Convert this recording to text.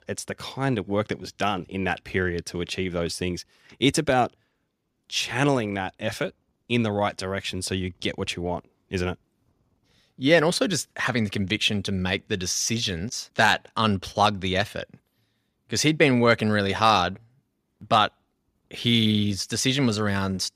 It's the kind of work that was done in that period to achieve those things. It's about channeling that effort. In the right direction, so you get what you want, isn't it? Yeah, and also just having the conviction to make the decisions that unplug the effort, because he'd been working really hard, but his decision was around: